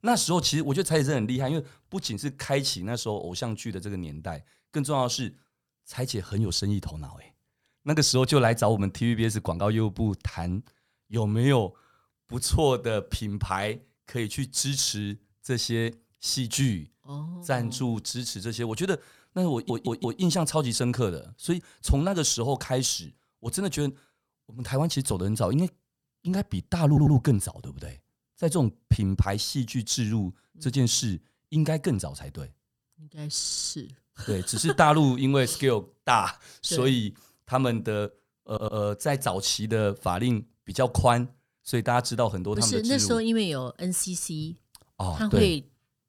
那时候其实我觉得姐真的很厉害，因为不仅是开启那时候偶像剧的这个年代，更重要的是才姐很有生意头脑。哎，那个时候就来找我们 TVBS 广告业务部谈有没有不错的品牌可以去支持这些戏剧哦，赞助支持这些，我觉得那我印象超级深刻的。所以从那个时候开始，我真的觉得我们台湾其实走的很早，应该应该比大陆更早，对不对？在这种品牌戏剧植入这件事，应该更早才对。应该是对，只是大陆因为 scale 大，所以他们的呃，在早期的法令比较宽，所以大家知道很多他们的。不是那时候，因为有 NCC，、哦、他会